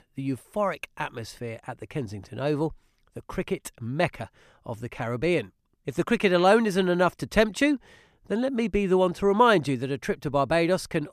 the euphoric atmosphere at the Kensington Oval, the cricket mecca of the Caribbean. If the cricket alone isn't enough to tempt you, then let me be the one to remind you that a trip to Barbados can